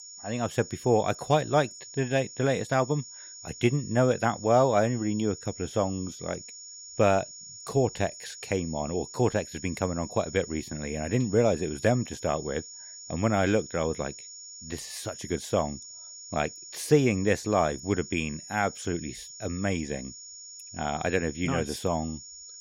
I think I've said before I quite liked the the latest album. I didn't know it that well. I only really knew a couple of songs. Like, but Cortex came on, or Cortex has been coming on quite a bit recently, and I didn't realise it was them to start with. And when I looked, I was like, this is such a good song like seeing this live would have been absolutely amazing uh, i don't know if you nice. know the song